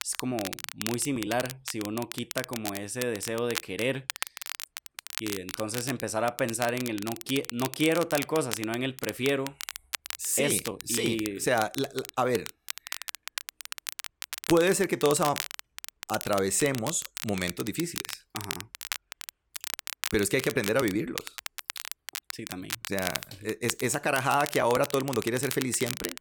es como muy similar. Si uno quita como ese deseo de querer y entonces empezar a pensar en el no, qui- no quiero tal cosa, sino en el prefiero sí, esto. Sí, y... o sea, la, la, a ver. Puede ser que todos a, atravesemos momentos difíciles. Ajá. Pero es que hay que aprender a vivirlos. Sí, también. O sea, sí. es, esa carajada que ahora todo el mundo quiere ser feliz siempre,